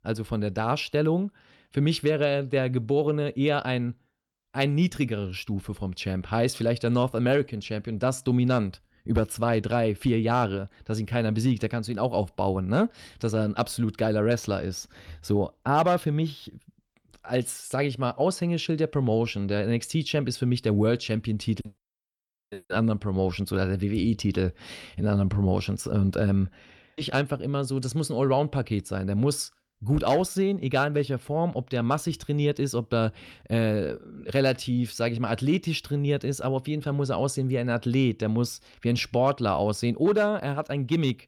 also von der Darstellung. Für mich wäre der Geborene eher ein, ein niedrigere Stufe vom Champ. Heißt vielleicht der North American Champion, das dominant über zwei, drei, vier Jahre, dass ihn keiner besiegt. Da kannst du ihn auch aufbauen, ne? Dass er ein absolut geiler Wrestler ist. So, aber für mich als, sage ich mal, Aushängeschild der Promotion. Der NXT-Champ ist für mich der World-Champion-Titel in anderen Promotions oder der WWE-Titel in anderen Promotions. Und ähm, ich einfach immer so, das muss ein Allround-Paket sein. Der muss gut aussehen, egal in welcher Form, ob der massig trainiert ist, ob der äh, relativ, sage ich mal, athletisch trainiert ist, aber auf jeden Fall muss er aussehen wie ein Athlet, der muss wie ein Sportler aussehen oder er hat ein Gimmick,